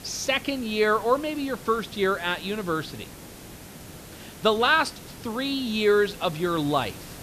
second year or maybe your first year at university. The last three years of your life